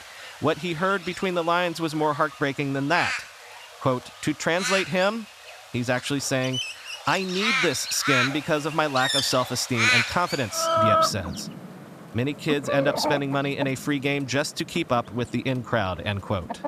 what he heard between the lines was more heartbreaking than that. Quote, To translate him, he's actually saying, I need this skin because of my lack of self esteem and confidence, Dieppe says. Many kids end up spending money in a free game just to keep up with the in crowd, end quote.